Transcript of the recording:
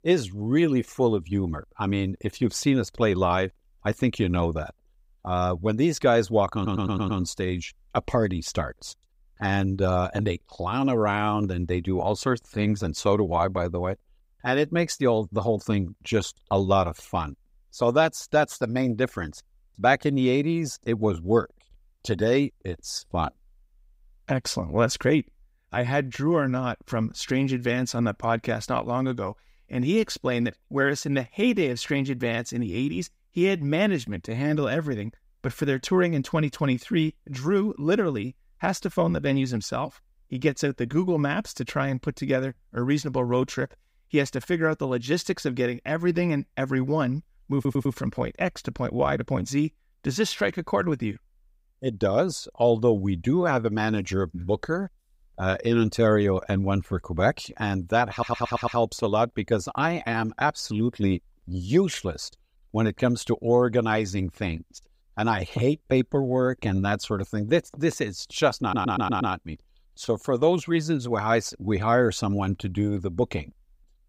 is really full of humor. I mean, if you've seen us play live, I think you know that. Uh, when these guys walk on stage, a party starts, and uh, and they clown around and they do all sorts of things. And so do I, by the way. And it makes the, all, the whole thing just a lot of fun. So that's that's the main difference. Back in the eighties, it was work. Today, it's fun. Excellent. Well, that's great. I had Drew Arnott from Strange Advance on the podcast not long ago, and he explained that whereas in the heyday of Strange Advance in the 80s, he had management to handle everything, but for their touring in 2023, Drew literally has to phone the venues himself. He gets out the Google Maps to try and put together a reasonable road trip. He has to figure out the logistics of getting everything and everyone moved from point X to point Y to point Z. Does this strike a chord with you? it does although we do have a manager booker uh, in ontario and one for quebec and that helps a lot because i am absolutely useless when it comes to organizing things and i hate paperwork and that sort of thing this, this is just not me so for those reasons we hire someone to do the booking